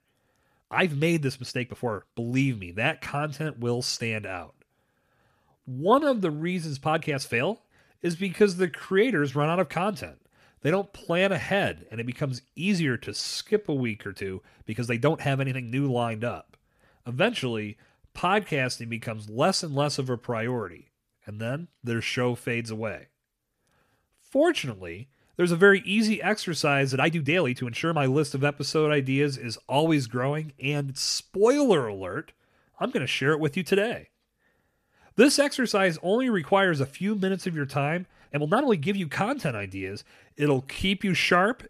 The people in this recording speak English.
I've made this mistake before. Believe me, that content will stand out. One of the reasons podcasts fail is because the creators run out of content. They don't plan ahead, and it becomes easier to skip a week or two because they don't have anything new lined up. Eventually, podcasting becomes less and less of a priority, and then their show fades away. Fortunately, there's a very easy exercise that I do daily to ensure my list of episode ideas is always growing, and spoiler alert, I'm going to share it with you today. This exercise only requires a few minutes of your time and will not only give you content ideas, it'll keep you sharp